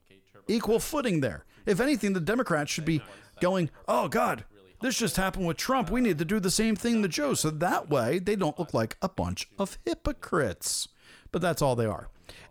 equal footing there. If anything the Democrats should be going, "Oh god, this just happened with trump we need to do the same thing to joe so that way they don't look like a bunch of hypocrites but that's all they are